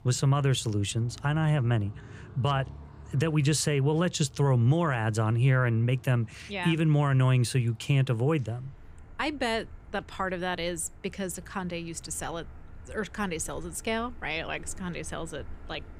with some other solutions, and I have many, but that we just say, well, let's just throw more ads on here and make them yeah. even more annoying so you can't avoid them. I bet that part of that is because the Conde used to sell it, or Conde sells at scale, right? Like, Conde sells it, like,